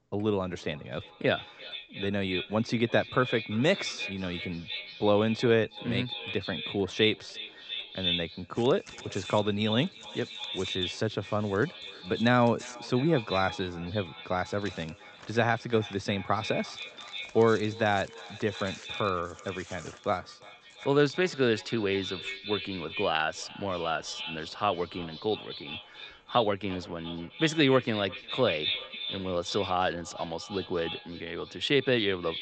a little understanding of. Yeah. They know you once you get that perfect mix, you know you can. Blow into it, mm-hmm. make different cool shapes, and then they can cool it, which is called annealing. Yep, which is such a fun word. But now, so we have glasses and we have glass everything. Does that have to go through the same process, or is that different per every kind of glass? Well, there's basically there's two ways of working with glass, more or less. And there's hot working and cold working. Hot working is when basically you're working like clay, and while it's still hot and it's almost liquid, and you're able to shape it, you're able to